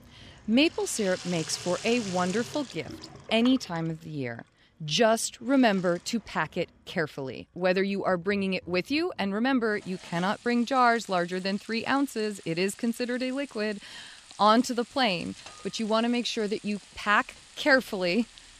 maple syrup makes for a wonderful gift any time of the year. Just remember to pack it carefully, whether you are bringing it with you. And remember, you cannot bring jars larger than three ounces, it is considered a liquid. Onto the plane, but you want to make sure that you pack carefully